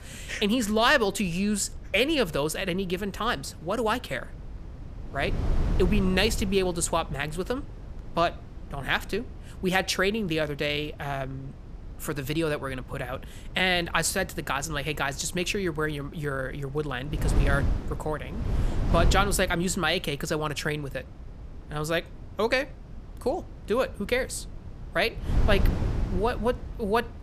and he's liable to use any of those at any given times what do i care right it would be nice to be able to swap mags with him but don't have to we had training the other day um for the video that we're gonna put out. And I said to the guys, I'm like, hey guys, just make sure you're wearing your your, your woodland because we are recording. But John was like, I'm using my AK because I want to train with it. And I was like, Okay, cool. Do it. Who cares? Right? Like what what what